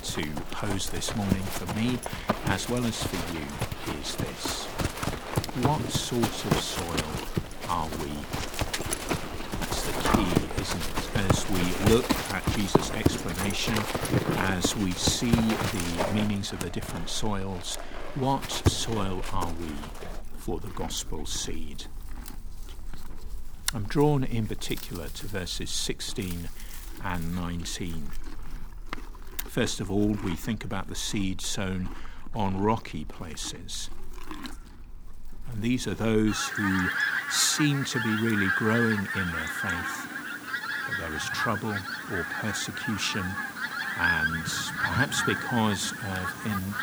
to pose this morning for me, as well as for you, is this What sort of soil are we? That's the key, isn't it? As we look at Jesus' explanation, as we see the meanings of the different soils, what soil are we for the gospel seed? I'm drawn in particular to verses 16 and 19. First of all, we think about the seed sown on rocky places. And these are those who seem to be really growing in their faith, but there is trouble or persecution, and perhaps because of an